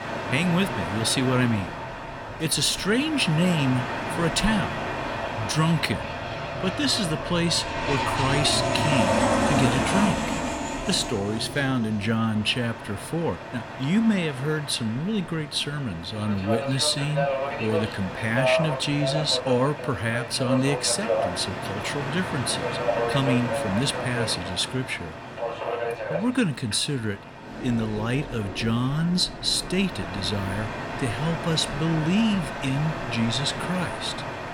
hang with me you'll see what i mean it's a strange name for a town drunken but this is the place where christ came to get a drink the stories found in John chapter 4. Now, you may have heard some really great sermons on witnessing or the compassion of Jesus, or perhaps on the acceptance of cultural differences coming from this passage of Scripture. But we're going to consider it in the light of John's stated desire to help us believe in Jesus Christ.